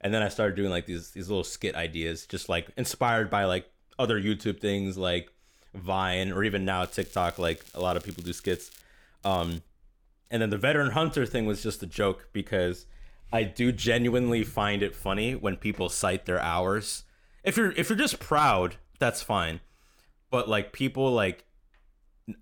and then I started doing like these these little skit ideas, just like inspired by like other YouTube things, like Vine or even now TikTok. Like a lot of people do skits. Um, and then the veteran hunter thing was just a joke because I do genuinely find it funny when people cite their hours. If you're if you're just proud, that's fine. But like people like,